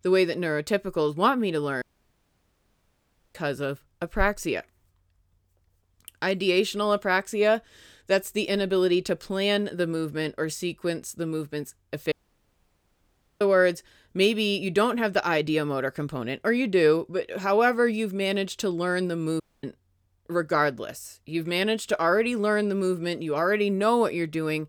the way that neurotypicals want me to learn. because of apraxia. Ideational apraxia that's the inability to plan the movement or sequence the movements efficiently. other words, maybe you don't have the idea motor component or you do, but however you've managed to learn the movement regardless. You've managed to already learn the movement, you already know what you're doing,